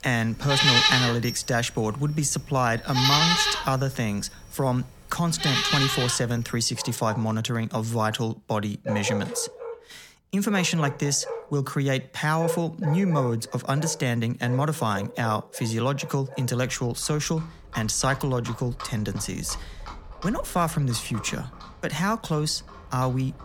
and personal analytics dashboard would be supplied, amongst other things, from constant 24 7, 365 monitoring of vital body measurements. Information like this. Will create powerful new modes of understanding and modifying our physiological, intellectual, social, and psychological tendencies. We're not far from this future, but how close are we